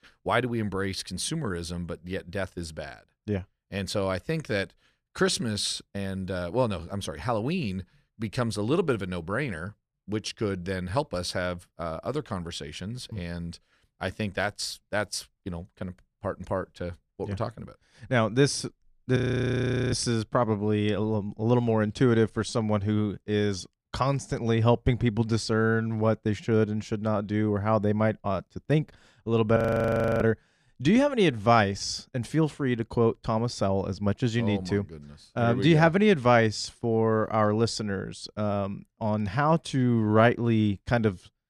why do we embrace consumerism but yet death is bad yeah and so i think that christmas and uh, well no i'm sorry halloween becomes a little bit of a no-brainer which could then help us have uh, other conversations mm-hmm. and i think that's that's you know kind of part and part to what yeah. we're talking about now this this is probably a, l- a little more intuitive for someone who is constantly helping people discern what they should and should not do or how they might ought to think a little better do you have any advice? And feel free to quote Thomas Sell as much as you need oh my to. Uh, do you go. have any advice for our listeners um, on how to rightly kind of,